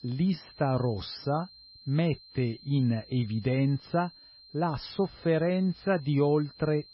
lista rossa mette in evidenza la sofferenza di oltre